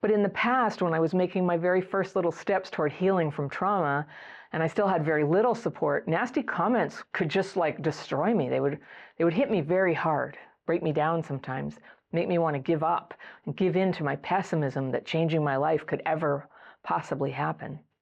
in the past, when I was making my very first little steps toward healing from trauma and I still had very little support, nasty comments could just like destroy me. They would, they would hit me very hard, break me down sometimes, make me want to give up and give in to my pessimism that changing my life could ever possibly happen.